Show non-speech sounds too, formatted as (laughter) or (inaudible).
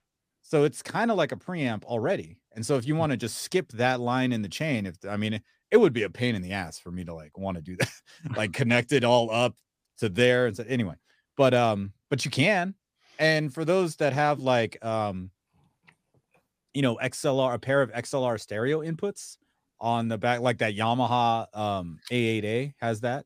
so it's kind of like a preamp already. And so, if you want to just skip that line in the chain, if I mean, it would be a pain in the ass for me to like want to do that, (laughs) like connect it all up to there. And so, anyway, but um, but you can. And for those that have like, um, you know, XLR, a pair of XLR stereo inputs on the back like that Yamaha um A8A has that